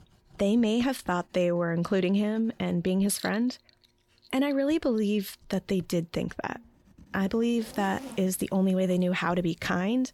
They may have thought they were including him and being his friend. And I really believe that they did think that. I believe that is the only way they knew how to be kind